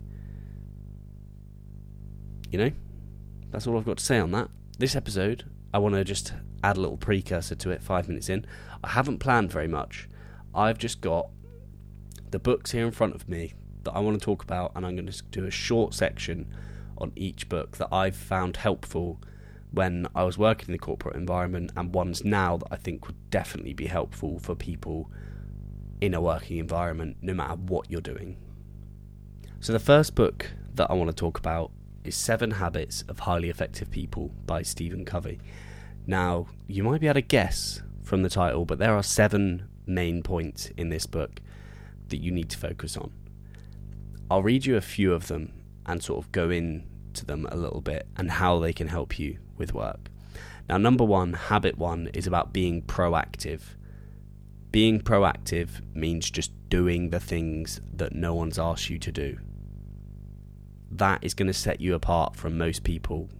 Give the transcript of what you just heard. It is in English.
You know, that's all I've got to say on that. This episode, I want to just add a little precursor to it five minutes in. I haven't planned very much. I've just got the books here in front of me that I want to talk about, and I'm going to do a short section on each book that I've found helpful. When I was working in the corporate environment, and ones now that I think would definitely be helpful for people in a working environment, no matter what you're doing. So, the first book that I want to talk about is Seven Habits of Highly Effective People by Stephen Covey. Now, you might be able to guess from the title, but there are seven main points in this book that you need to focus on. I'll read you a few of them and sort of go into them a little bit and how they can help you with work. Now number 1, habit 1 is about being proactive. Being proactive means just doing the things that no one's asked you to do. That is going to set you apart from most people,